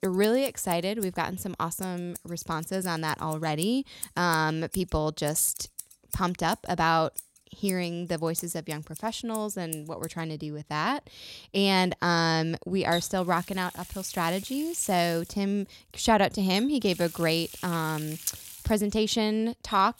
really excited. We've gotten some awesome responses on that already. Um, people just pumped up about hearing the voices of young professionals and what we're trying to do with that and um, we are still rocking out uphill strategies so tim shout out to him he gave a great um, presentation